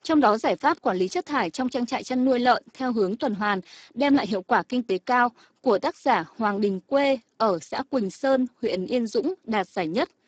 Trong đó giải pháp quản lý chất thải trong trang trại chăn nuôi lợn theo hướng tuần hoàn, đem lại hiệu quả kinh tế cao của tác giả Hoàng Đình Quê ở xã Quỳnh Sơn, huyện Yên Dũng đạt giải nhất.